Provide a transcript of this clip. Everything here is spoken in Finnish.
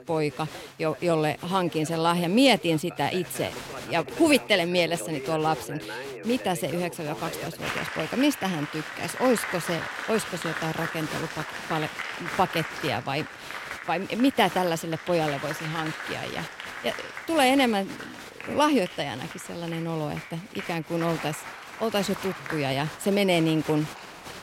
poika, jo- jolle hankin sen lahjan, mietin sitä itse ja kuvittelen mielessäni tuon lapsen, mitä se 9-12-vuotias poika, mistä hän tykkäisi, olisiko se, oisko se jotain rakentelupalettia, pakettia vai, vai mitä tällaiselle pojalle voisi hankkia ja, ja tulee enemmän lahjoittajanakin sellainen olo, että ikään kuin oltaisiin oltaisi jo tuttuja ja se menee niin kuin